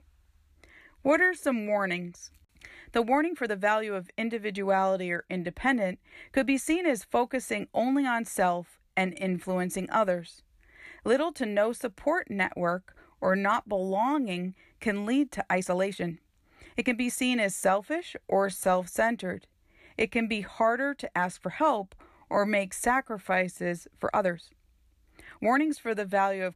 What are some warnings? The warning for the value of individuality or independent could be seen as focusing only on self and influencing others. Little to no support network or not belonging can lead to isolation. It can be seen as selfish or self centered. It can be harder to ask for help or make sacrifices for others. Warnings for the value of